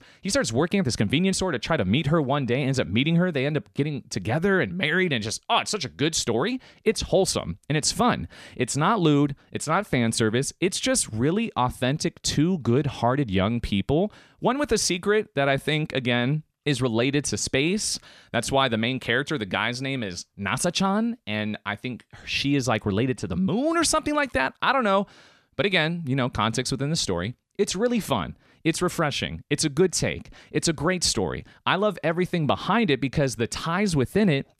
he starts working at this convenience store to try to meet her one day, ends up meeting her. They end up getting together and married and just, oh, it's such a good story. It's wholesome and it's fun. It's not lewd. It's not fan service. It's just really authentic, two good hearted young people. One with a secret that I think, again is related to space that's why the main character the guy's name is nasa chan and i think she is like related to the moon or something like that i don't know but again you know context within the story it's really fun it's refreshing it's a good take it's a great story i love everything behind it because the ties within it